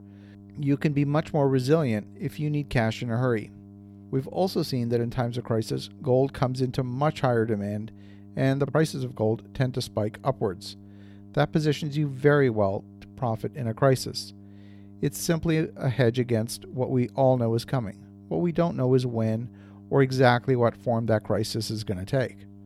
You can be much more resilient if you need cash in a hurry. We've also seen that in times of crisis, gold comes into much higher demand and the prices of gold tend to spike upwards. That positions you very well to profit in a crisis. It's simply a hedge against what we all know is coming. What we don't know is when or exactly what form that crisis is going to take.